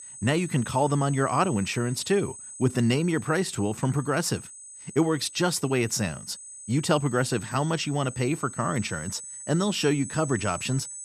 Now you can call them on your auto insurance too with the Name Your Price tool from Progressive. It works just the way it sounds. You tell Progressive how much you want to pay for car insurance, and they'll show you coverage options